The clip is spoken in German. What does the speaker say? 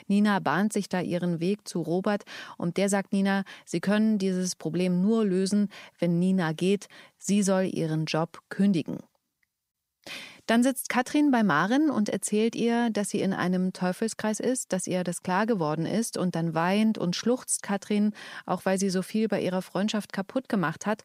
Nina bahnt sich da ihren Weg zu Robert. Und der sagt Nina, sie können dieses Problem nur lösen, wenn Nina geht. Sie soll ihren Job kündigen. Dann sitzt Katrin bei Maren und erzählt ihr, dass sie in einem Teufelskreis ist, dass ihr das klar geworden ist und dann weint und schluchzt Katrin, auch weil sie so viel bei ihrer Freundschaft kaputt gemacht hat.